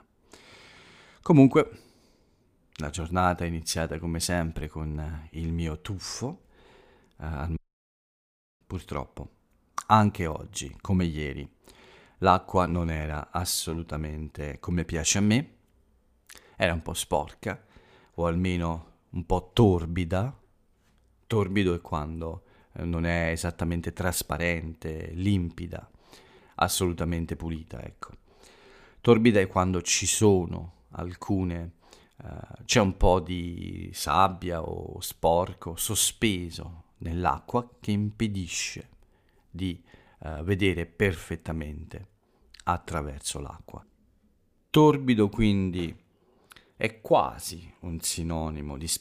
Comunque, la giornata è iniziata come sempre con il mio tuffo eh, al mattino, purtroppo anche oggi, come ieri, l'acqua non era assolutamente come piace a me era un po' sporca o almeno un po' torbida torbido è quando non è esattamente trasparente limpida assolutamente pulita ecco torbida è quando ci sono alcune eh, c'è un po di sabbia o sporco sospeso nell'acqua che impedisce di vedere perfettamente attraverso l'acqua. Torbido quindi è quasi un sinonimo di